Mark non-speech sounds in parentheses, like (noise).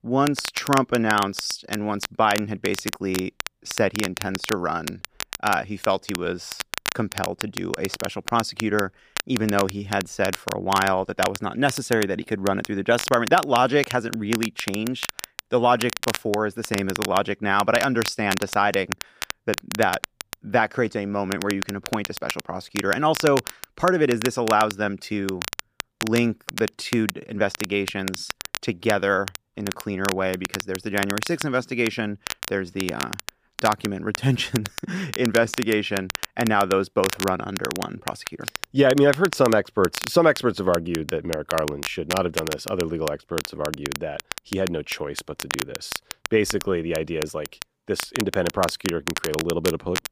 once Trump announced and once Biden had basically said he intends to run, uh, he felt he was compelled to do a special prosecutor even though he had said for a while that that was not necessary that he could run it through the justice department that logic hasn't really changed the logic before is the same as the logic now but i understand deciding that that that creates a moment where you can appoint a special prosecutor and also part of it is this allows them to link the two investigations together in a cleaner way because there's the january 6th investigation there's the uh, Document retention (laughs) investigation. And now those both run under one prosecutor. Yeah. I mean, I've heard some experts, some experts have argued that Merrick Garland should not have done this. Other legal experts have argued that he had no choice but to do this. Basically, the idea is like this independent prosecutor can create a little bit of po-